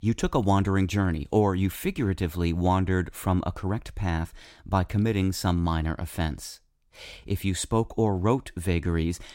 you took a wandering journey, or you figuratively wandered from a correct path by committing some minor offense. If you spoke or wrote vagaries,